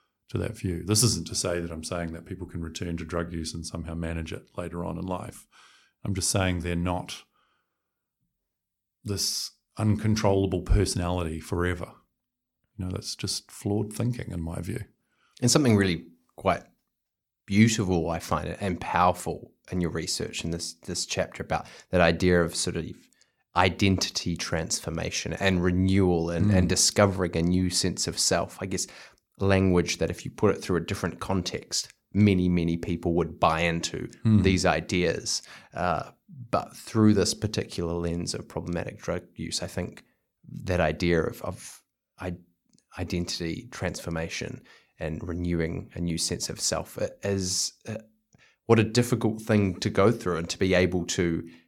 to that view. This isn't to say that I'm saying that people can return to drug use and somehow manage it later on in life. I'm just saying they're not this uncontrollable personality forever. You know, that's just flawed thinking in my view. And something really quite beautiful I find it and powerful in your research in this this chapter about that idea of sort of identity transformation and renewal and, mm. and discovering a new sense of self I guess language that if you put it through a different context many many people would buy into mm. these ideas uh, but through this particular lens of problematic drug use I think that idea of, of I- identity transformation, and renewing a new sense of self it is it, what a difficult thing to go through, and to be able to